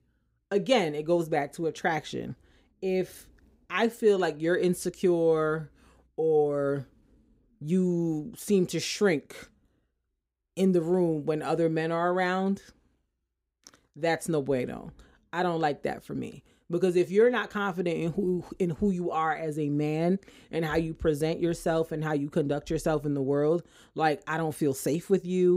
again, it goes back to attraction. If I feel like you're insecure or you seem to shrink in the room when other men are around, that's no bueno. I don't like that for me because if you're not confident in who in who you are as a man and how you present yourself and how you conduct yourself in the world like I don't feel safe with you